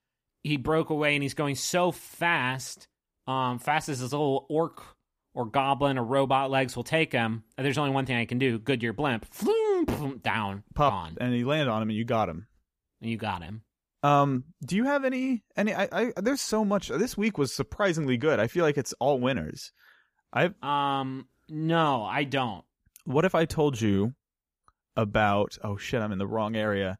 he broke away and he's going so fast um, fast as his little orc or goblin or robot legs will take him there's only one thing i can do Good, goodyear blimp Pup. down Gone. and he landed on him and you got him And you got him um, do you have any any I, I there's so much this week was surprisingly good i feel like it's all winners i um no i don't what if i told you about oh shit i'm in the wrong area